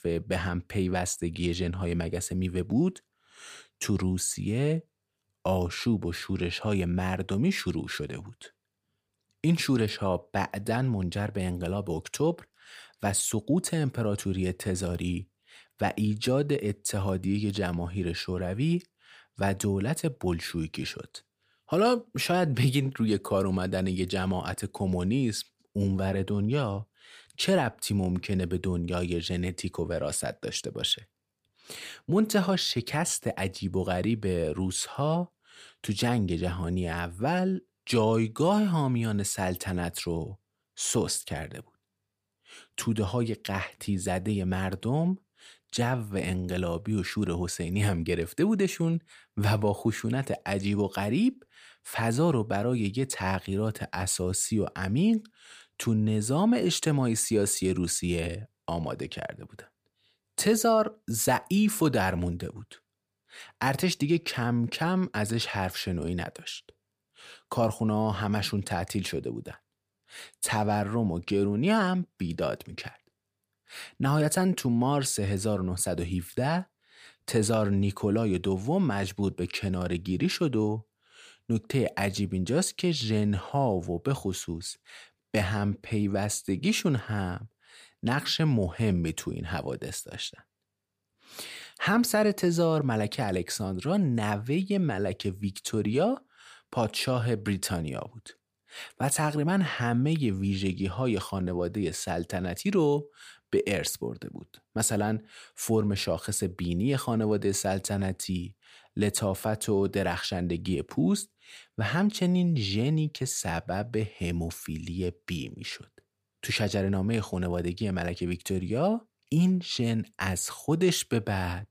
به هم پیوستگی جنهای مگس میوه بود تو روسیه آشوب و شورش های مردمی شروع شده بود. این شورش ها بعدن منجر به انقلاب اکتبر و سقوط امپراتوری تزاری و ایجاد اتحادیه جماهیر شوروی و دولت بلشویکی شد حالا شاید بگین روی کار اومدن یه جماعت کمونیسم اونور دنیا چه ربطی ممکنه به دنیای ژنتیک و وراست داشته باشه منتها شکست عجیب و غریب روسها تو جنگ جهانی اول جایگاه حامیان سلطنت رو سست کرده بود. توده های قهتی زده مردم جو انقلابی و شور حسینی هم گرفته بودشون و با خشونت عجیب و غریب فضا رو برای یه تغییرات اساسی و عمیق تو نظام اجتماعی سیاسی روسیه آماده کرده بودن. تزار ضعیف و درمونده بود. ارتش دیگه کم کم ازش حرف شنوی نداشت. کارخونه ها همشون تعطیل شده بودن. تورم و گرونی هم بیداد میکرد. نهایتا تو مارس 1917 تزار نیکولای دوم مجبور به کنار گیری شد و نکته عجیب اینجاست که جنها و به خصوص به هم پیوستگیشون هم نقش مهمی تو این حوادث داشتن. همسر تزار ملکه الکساندرا نوه ملکه ویکتوریا پادشاه بریتانیا بود و تقریبا همه ی ویژگی های خانواده سلطنتی رو به ارث برده بود مثلا فرم شاخص بینی خانواده سلطنتی لطافت و درخشندگی پوست و همچنین ژنی که سبب هموفیلی بی میشد تو شجر نامه خانوادگی ملک ویکتوریا این ژن از خودش به بعد